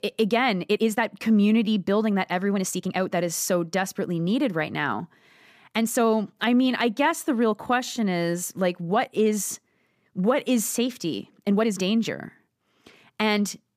it, again it is that community building that everyone is seeking out that is so desperately needed right now and so i mean i guess the real question is like what is what is safety and what is danger and